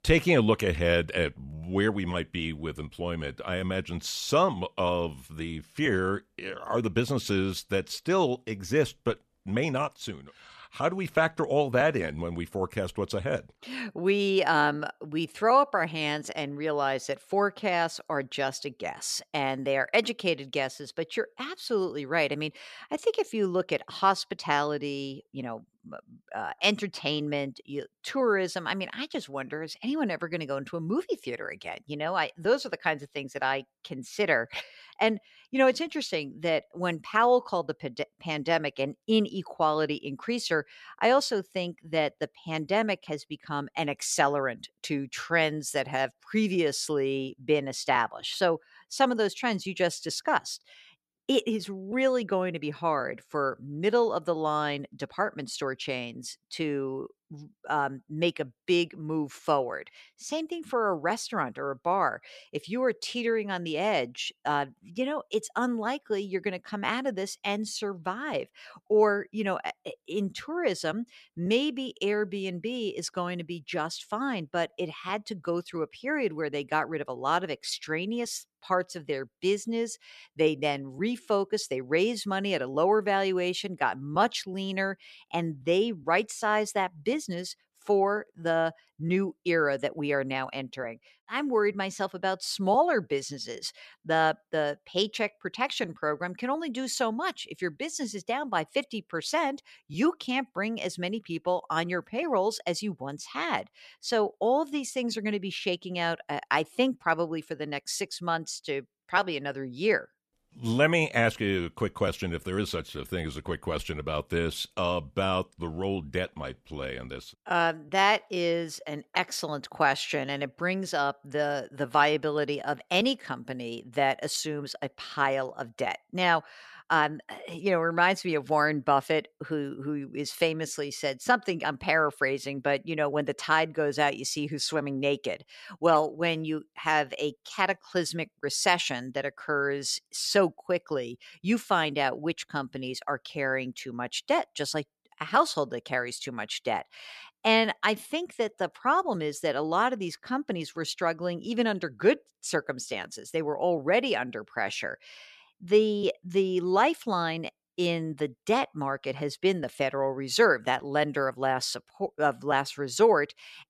Taking a look ahead at where we might be with employment, I imagine some of the fear are the businesses that still exist but may not soon. How do we factor all that in when we forecast what's ahead? We um, we throw up our hands and realize that forecasts are just a guess, and they are educated guesses. But you're absolutely right. I mean, I think if you look at hospitality, you know. Uh, entertainment, tourism. I mean, I just wonder is anyone ever going to go into a movie theater again? You know, I those are the kinds of things that I consider. And you know, it's interesting that when Powell called the pand- pandemic an inequality increaser, I also think that the pandemic has become an accelerant to trends that have previously been established. So, some of those trends you just discussed it is really going to be hard for middle of the line department store chains to. Um, make a big move forward. Same thing for a restaurant or a bar. If you are teetering on the edge, uh, you know, it's unlikely you're going to come out of this and survive. Or, you know, in tourism, maybe Airbnb is going to be just fine, but it had to go through a period where they got rid of a lot of extraneous parts of their business. They then refocused, they raised money at a lower valuation, got much leaner, and they right sized that business. Business for the new era that we are now entering, I'm worried myself about smaller businesses. The, the paycheck protection program can only do so much. If your business is down by 50%, you can't bring as many people on your payrolls as you once had. So, all of these things are going to be shaking out, I think, probably for the next six months to probably another year let me ask you a quick question if there is such a thing as a quick question about this about the role debt might play in this um, that is an excellent question and it brings up the the viability of any company that assumes a pile of debt now um, you know it reminds me of Warren Buffett who who is famously said something I'm paraphrasing but you know when the tide goes out you see who's swimming naked well when you have a cataclysmic recession that occurs so quickly you find out which companies are carrying too much debt just like a household that carries too much debt and i think that the problem is that a lot of these companies were struggling even under good circumstances they were already under pressure the the lifeline in the debt market has been the federal reserve that lender of last support of last resort